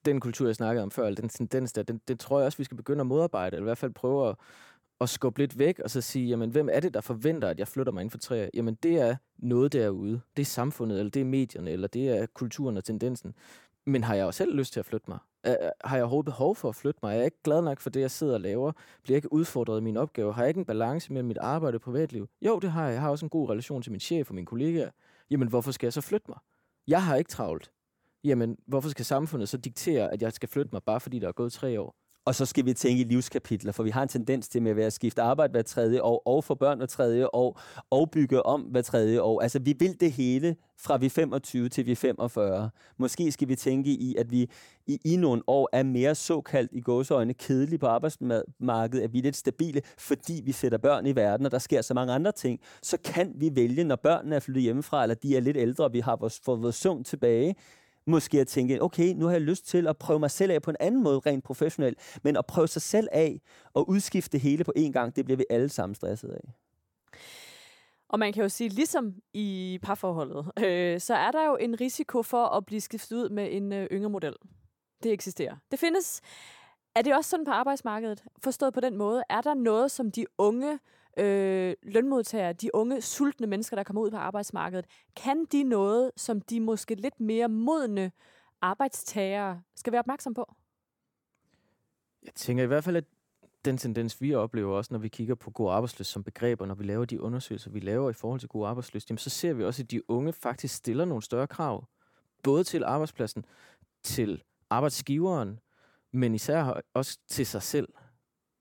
den kultur, jeg snakkede om før, eller den tendens der, den, det tror jeg også, vi skal begynde at modarbejde, eller i hvert fald prøve at, at skubbe lidt væk, og så sige, jamen, hvem er det, der forventer, at jeg flytter mig ind for træer? Jamen, det er noget derude. Det er samfundet, eller det er medierne, eller det er kulturen og tendensen. Men har jeg også selv lyst til at flytte mig? Uh, har jeg overhovedet behov for at flytte mig? Er jeg ikke glad nok for det, jeg sidder og laver? Bliver jeg ikke udfordret i mine opgaver? Har jeg ikke en balance mellem mit arbejde og privatliv? Jo, det har jeg. Jeg har også en god relation til min chef og mine kollegaer. Jamen, hvorfor skal jeg så flytte mig? Jeg har ikke travlt. Jamen, hvorfor skal samfundet så diktere, at jeg skal flytte mig, bare fordi der er gået tre år? og så skal vi tænke i livskapitler, for vi har en tendens til med at være skifte arbejde hver tredje år, og få børn hver tredje år, og bygge om hver tredje år. Altså, vi vil det hele fra vi 25 til vi 45. Måske skal vi tænke i, at vi i, nogle år er mere såkaldt i gåsøjne kedelige på arbejdsmarkedet, at vi er lidt stabile, fordi vi sætter børn i verden, og der sker så mange andre ting. Så kan vi vælge, når børnene er flyttet hjemmefra, eller de er lidt ældre, og vi har fået vores søvn tilbage, Måske at tænke, okay, nu har jeg lyst til at prøve mig selv af på en anden måde, rent professionelt, men at prøve sig selv af og udskifte hele på en gang, det bliver vi alle sammen stresset af. Og man kan jo sige, ligesom i parforholdet, øh, så er der jo en risiko for at blive skiftet ud med en øh, yngre model. Det eksisterer. Det findes. Er det også sådan på arbejdsmarkedet, forstået på den måde? Er der noget, som de unge... Øh, lønmodtagere, de unge, sultne mennesker, der kommer ud på arbejdsmarkedet, kan de noget, som de måske lidt mere modne arbejdstagere skal være opmærksom på? Jeg tænker i hvert fald, at den tendens, vi oplever også, når vi kigger på god arbejdsløs som begreb, og når vi laver de undersøgelser, vi laver i forhold til god arbejdsløs, jamen, så ser vi også, at de unge faktisk stiller nogle større krav, både til arbejdspladsen, til arbejdsgiveren, men især også til sig selv.